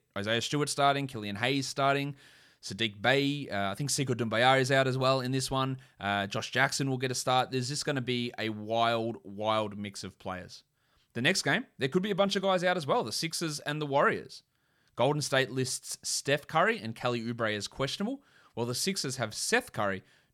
Isaiah Stewart starting, Killian Hayes starting, Sadiq Bey, uh, I think Siko Dumbayari is out as well in this one. Uh, Josh Jackson will get a start. There's just going to be a wild, wild mix of players. The next game, there could be a bunch of guys out as well the Sixers and the Warriors. Golden State lists Steph Curry and Kelly Oubre as questionable, while the Sixers have Seth Curry,